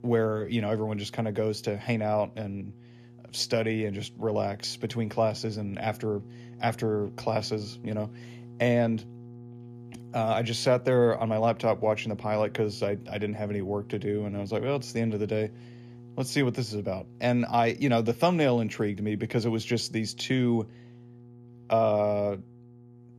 where you know everyone just kind of goes to hang out and study and just relax between classes and after after classes, you know, and. Uh, I just sat there on my laptop watching the pilot because I, I didn't have any work to do and I was like well it's the end of the day, let's see what this is about and I you know the thumbnail intrigued me because it was just these two,